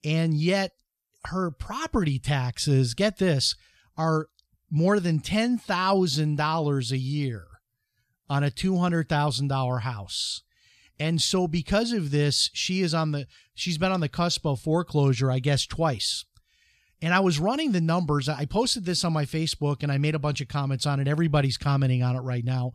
And yet her property taxes, get this, are more than $10,000 a year on a $200,000 house and so because of this she is on the she's been on the cusp of foreclosure i guess twice and i was running the numbers i posted this on my facebook and i made a bunch of comments on it everybody's commenting on it right now